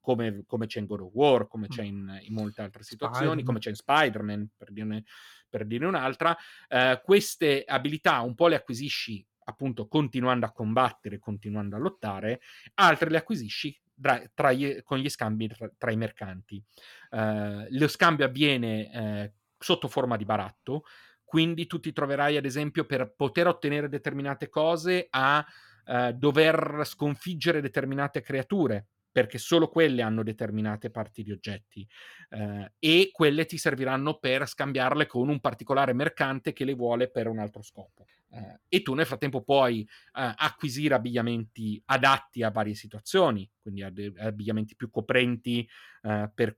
come, come c'è in God of War, come c'è in, in molte altre situazioni, Spider-Man. come c'è in Spider-Man, per dirne per dire un'altra: uh, queste abilità un po' le acquisisci, appunto, continuando a combattere, continuando a lottare, altre le acquisisci. Tra, tra, con gli scambi tra, tra i mercanti, uh, lo scambio avviene uh, sotto forma di baratto. Quindi, tu ti troverai, ad esempio, per poter ottenere determinate cose a uh, dover sconfiggere determinate creature. Perché solo quelle hanno determinate parti di oggetti eh, e quelle ti serviranno per scambiarle con un particolare mercante che le vuole per un altro scopo. Eh, e tu nel frattempo puoi eh, acquisire abbigliamenti adatti a varie situazioni, quindi ad- abbigliamenti più coprenti eh, per,